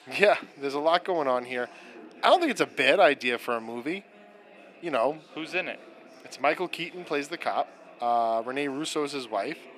Yeah, there's a lot going on here. I don't think it's a bad idea for a movie. You know. Who's in it? It's Michael Keaton plays the cop. Uh Renee Russo is his wife.